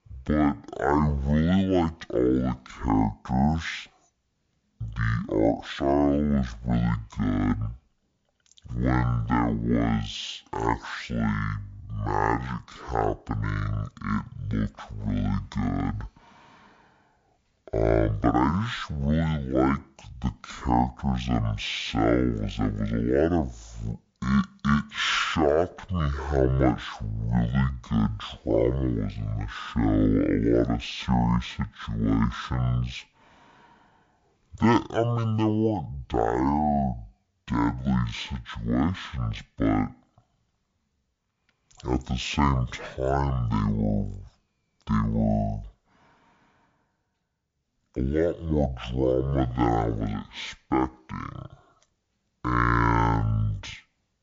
but I really liked all the characters the art style was really good when there was actually magic happening it looked really good um, but I just really liked the characters themselves. There was a lot of it, it. Shocked me how much really good drama was in the show. A lot of serious situations. That I mean, there weren't dire, deadly situations, but at the same time, they were they were a lot more drama than I was expecting. And